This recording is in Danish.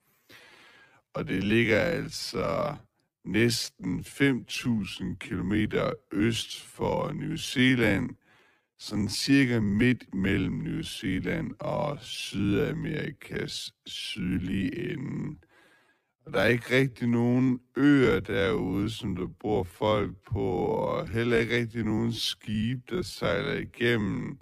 Og det ligger altså næsten 5.000 km øst for New Zealand, sådan cirka midt mellem New Zealand og Sydamerikas sydlige ende. Og der er ikke rigtig nogen øer derude, som der bor folk på, og heller ikke rigtig nogen skib, der sejler igennem.